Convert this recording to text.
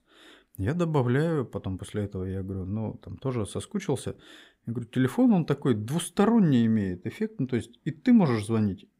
Я добавляю, потом после этого я говорю, ну там тоже соскучился. Я говорю, телефон он такой двусторонний имеет эффект, ну то есть и ты можешь звонить,